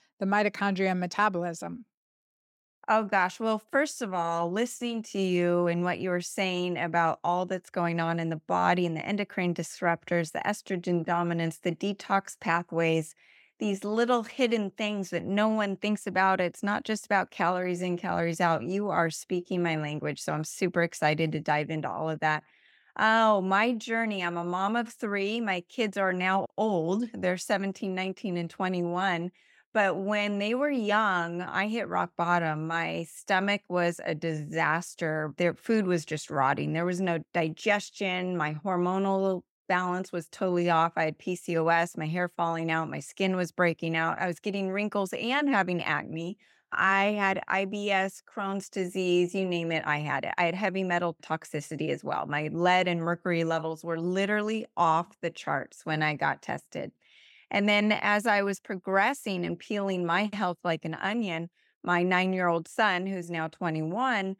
the mitochondria metabolism. Oh, gosh. Well, first of all, listening to you and what you were saying about all that's going on in the body and the endocrine disruptors, the estrogen dominance, the detox pathways, these little hidden things that no one thinks about. It's not just about calories in, calories out. You are speaking my language. So I'm super excited to dive into all of that. Oh, my journey. I'm a mom of three. My kids are now old, they're 17, 19, and 21. But when they were young, I hit rock bottom. My stomach was a disaster. Their food was just rotting. There was no digestion. My hormonal balance was totally off. I had PCOS, my hair falling out. My skin was breaking out. I was getting wrinkles and having acne. I had IBS, Crohn's disease, you name it, I had it. I had heavy metal toxicity as well. My lead and mercury levels were literally off the charts when I got tested. And then, as I was progressing and peeling my health like an onion, my nine year old son, who's now 21,